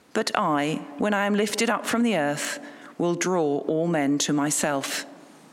But I, when I am lifted up from the earth, will draw all men to myself.